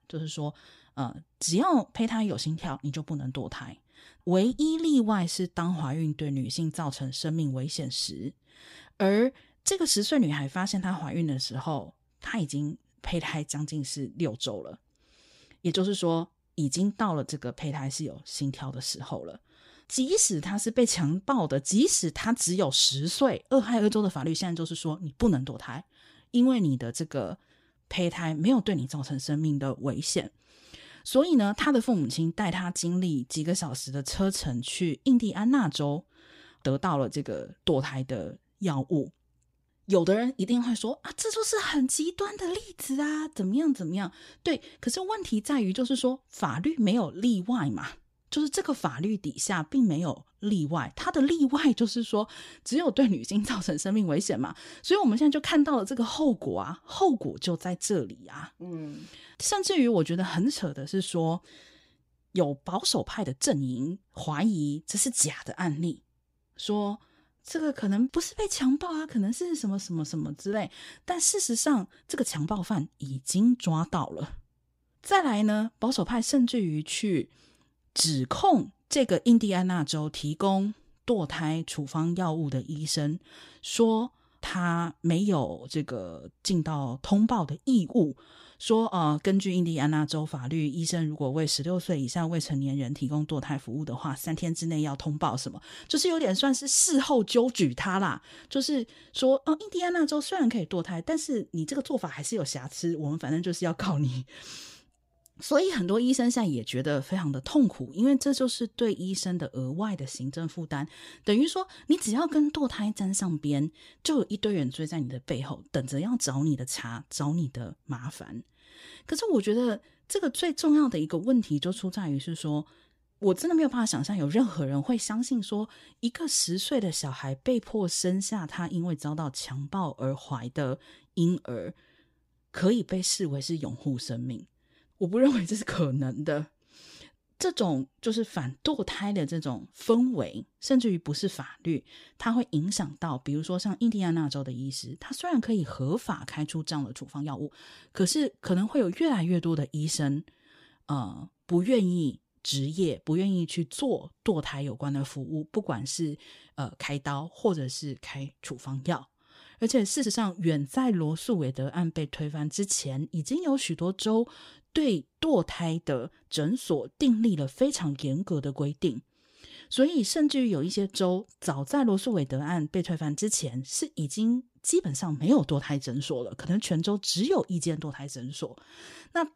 就是说，呃，只要胚胎有心跳，你就不能堕胎。唯一例外是当怀孕对女性造成生命危险时。而这个十岁女孩发现她怀孕的时候，她已经胚胎将近是六周了，也就是说，已经到了这个胚胎是有心跳的时候了。即使她是被强暴的，即使她只有十岁，俄亥二州的法律现在就是说，你不能堕胎，因为你的这个。胚胎没有对你造成生命的危险，所以呢，他的父母亲带他经历几个小时的车程去印第安纳州，得到了这个堕胎的药物。有的人一定会说啊，这就是很极端的例子啊，怎么样怎么样？对，可是问题在于就是说，法律没有例外嘛，就是这个法律底下并没有。例外，他的例外就是说，只有对女性造成生命危险嘛，所以我们现在就看到了这个后果啊，后果就在这里啊，嗯，甚至于我觉得很扯的是说，有保守派的阵营怀疑这是假的案例，说这个可能不是被强暴啊，可能是什么什么什么之类，但事实上这个强暴犯已经抓到了，再来呢，保守派甚至于去指控。这个印第安纳州提供堕胎处方药物的医生说，他没有这个尽到通报的义务。说，呃，根据印第安纳州法律，医生如果为十六岁以上未成年人提供堕胎服务的话，三天之内要通报什么？就是有点算是事后纠举他啦。就是说，呃，印第安纳州虽然可以堕胎，但是你这个做法还是有瑕疵。我们反正就是要告你。所以很多医生现在也觉得非常的痛苦，因为这就是对医生的额外的行政负担。等于说，你只要跟堕胎沾上边，就有一堆人追在你的背后，等着要找你的茬、找你的麻烦。可是我觉得这个最重要的一个问题，就出在于是说，我真的没有办法想象有任何人会相信说，一个十岁的小孩被迫生下他因为遭到强暴而怀的婴儿，可以被视为是拥护生命。我不认为这是可能的。这种就是反堕胎的这种氛围，甚至于不是法律，它会影响到，比如说像印第安纳州的医师，他虽然可以合法开出这样的处方药物，可是可能会有越来越多的医生，呃，不愿意执业，不愿意去做堕胎有关的服务，不管是呃开刀或者是开处方药。而且，事实上，远在罗素韦德案被推翻之前，已经有许多州对堕胎的诊所订立了非常严格的规定。所以，甚至于有一些州，早在罗素韦德案被推翻之前，是已经基本上没有堕胎诊所了。可能全州只有一间堕胎诊所。那